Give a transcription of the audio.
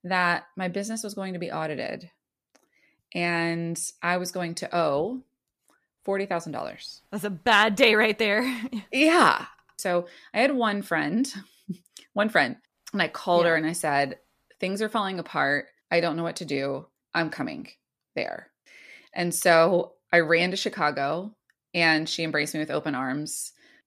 That my business was going to be audited and I was going to owe $40,000. That's a bad day right there. yeah. So I had one friend, one friend, and I called yeah. her and I said, Things are falling apart. I don't know what to do. I'm coming there. And so I ran to Chicago and she embraced me with open arms.